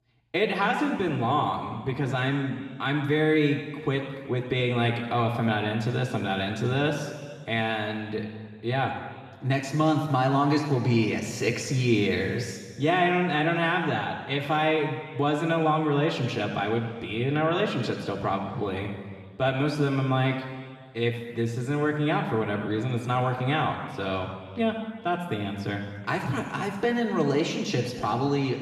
It hasn't been long because I'm I'm very quick with being like, oh, if I'm not into this, I'm not into this. And yeah, next month my longest will be six years. Yeah, I don't I don't have that. If I was in a long relationship, I would be in a relationship still probably, but most of them I'm like, if this isn't working out for whatever reason, it's not working out. So yeah, that's the answer. I've pro- I've been in relationships probably